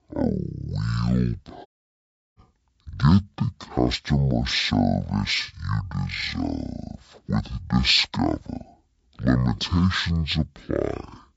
A real person. Get the customer service you deserve with Discover. Limitations apply.